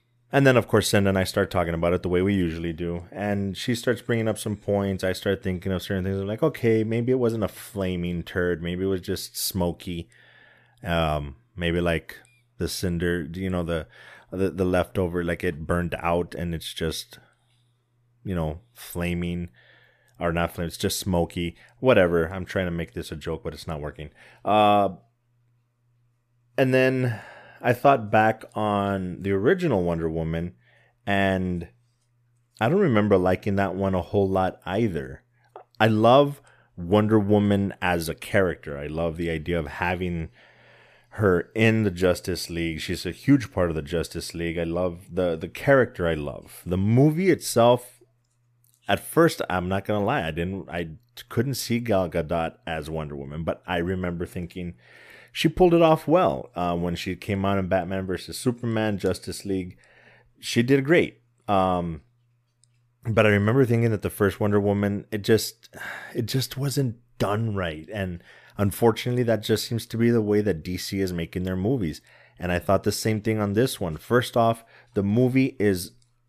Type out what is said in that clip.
and then, of course, Senda and I start talking about it the way we usually do. And she starts bringing up some points. I start thinking of certain things. I'm like, okay, maybe it wasn't a flaming turd, maybe it was just smoky. Um, maybe like the cinder, you know, the the the leftover, like it burned out, and it's just, you know, flaming or not flaming, it's just smoky, whatever. I'm trying to make this a joke, but it's not working. Uh, and then I thought back on the original Wonder Woman, and I don't remember liking that one a whole lot either. I love Wonder Woman as a character. I love the idea of having her in the Justice League, she's a huge part of the Justice League. I love the the character. I love the movie itself. At first, I'm not gonna lie, I didn't, I couldn't see Gal Gadot as Wonder Woman. But I remember thinking she pulled it off well uh, when she came out in Batman vs Superman Justice League. She did great. Um, but I remember thinking that the first Wonder Woman, it just, it just wasn't done right and. Unfortunately, that just seems to be the way that DC is making their movies, and I thought the same thing on this one. First off, the movie is